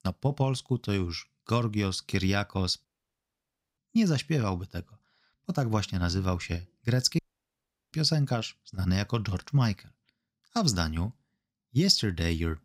No po polsku to już Gorgios, Kiriakos, Panajotu, nie zaśpiewałby tego, bo tak właśnie nazywał się greckiego piosenkarz, znany jako George Michael. A w zdaniu: Yesterday your